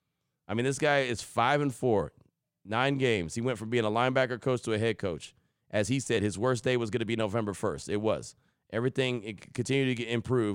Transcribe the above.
I mean, this guy is five and four, nine games. He went from being a linebacker coach to a head coach. As he said, his worst day was going to be November 1st. It was everything it continued to get